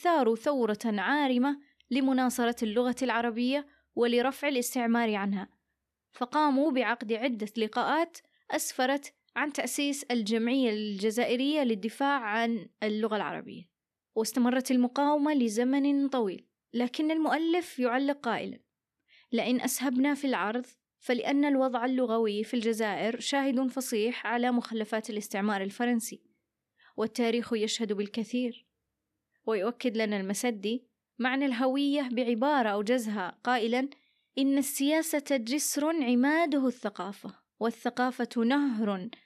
ثورة عارمة لمناصرة اللغة العربية ولرفع الاستعمار عنها، فقاموا بعقد عدة لقاءات أسفرت عن تأسيس الجمعية الجزائرية للدفاع عن اللغة العربية، واستمرت المقاومة لزمن طويل، لكن المؤلف يعلق قائلا: لئن أسهبنا في العرض فلأن الوضع اللغوي في الجزائر شاهد فصيح على مخلفات الاستعمار الفرنسي. والتاريخ يشهد بالكثير ويؤكد لنا المسدي معنى الهوية بعبارة أو جزهة قائلا إن السياسة جسر عماده الثقافة والثقافة نهر